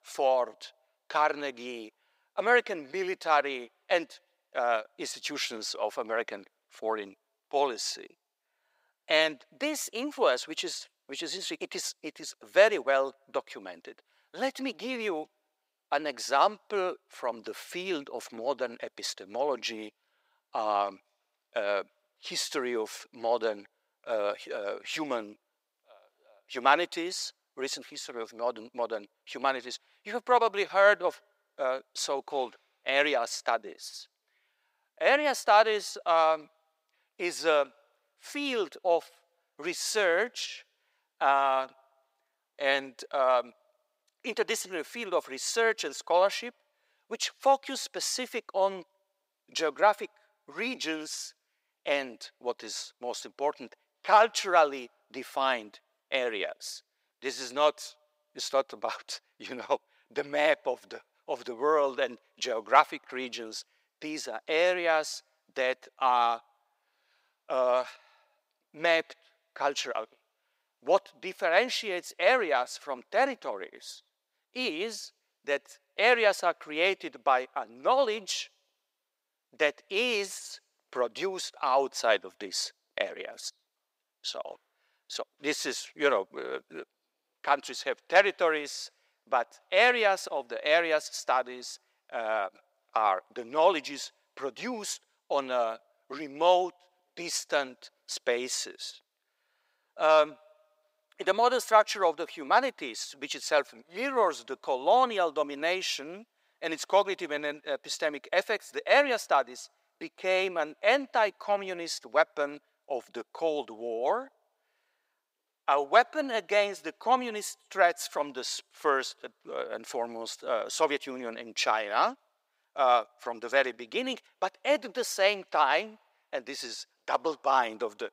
Ford, Carnegie, American military, and uh, institutions of American foreign policy. And this influence, which is interesting, which is it, is, it is very well documented. Let me give you an example from the field of modern epistemology, um, uh, history of modern uh, uh, human uh, uh, humanities, recent history of modern, modern humanities. you have probably heard of uh, so-called area studies. area studies um, is a field of research uh, and um, interdisciplinary field of research and scholarship which focus specific on geographic regions and what is most important, culturally defined areas. This is not. It's not about you know the map of the of the world and geographic regions. These are areas that are uh, mapped culturally. What differentiates areas from territories is that areas are created by a knowledge that is produced outside of these areas. So, so this is you know. Uh, the, Countries have territories, but areas of the areas studies uh, are the knowledges produced on uh, remote, distant spaces. In um, the modern structure of the humanities, which itself mirrors the colonial domination and its cognitive and epistemic effects, the area studies became an anti communist weapon of the Cold War a weapon against the communist threats from the first uh, and foremost uh, soviet union and china uh, from the very beginning. but at the same time, and this is double bind of the